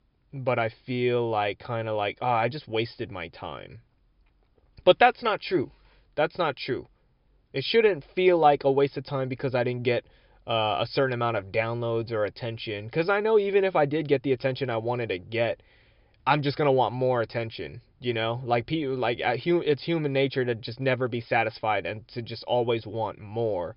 But I feel like, kind of like, oh, I just wasted my time, but that's not true. That's not true. It shouldn't feel like a waste of time because I didn't get uh, a certain amount of downloads or attention because I know even if I did get the attention I wanted to get I'm just going to want more attention, you know? Like people like it's human nature to just never be satisfied and to just always want more.